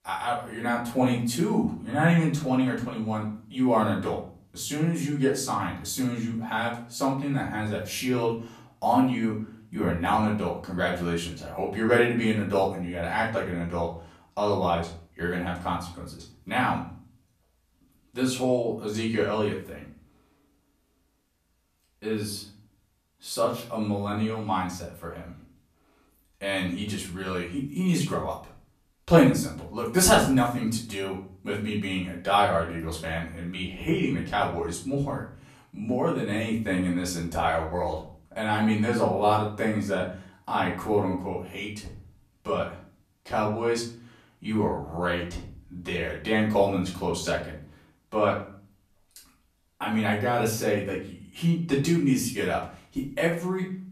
I, you're not 22 you're not even 20 or 21 you are an adult as soon as you get signed as soon as you have something that has that shield on you you are now an adult congratulations i hope you're ready to be an adult and you got to act like an adult otherwise you're going to have consequences now this whole ezekiel elliott thing is such a millennial mindset for him and he just really he, he needs to grow up Plain and simple. Look, this has nothing to do with me being a diehard Eagles fan and me hating the Cowboys more more than anything in this entire world. And I mean there's a lot of things that I quote unquote hate, but Cowboys, you are right there. Dan Coleman's close second. But I mean I gotta say, like he, he the dude needs to get up. He every